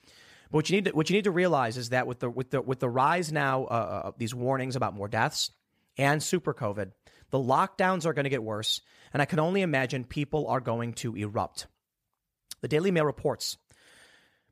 But what you, need to, what you need to realize is that with the, with the, with the rise now of uh, these warnings about more deaths and super COVID, the lockdowns are going to get worse. And I can only imagine people are going to erupt. The Daily Mail reports